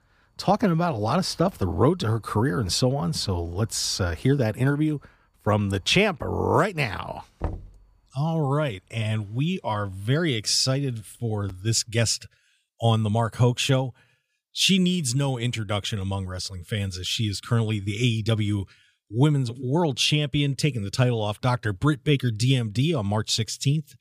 talking about a lot of stuff, the road to her career and so on. So let's uh, hear that interview from the champ right now. All right. And we are very excited for this guest on The Mark Hoke Show. She needs no introduction among wrestling fans as she is currently the AEW Women's World Champion, taking the title off Dr. Britt Baker DMD on March 16th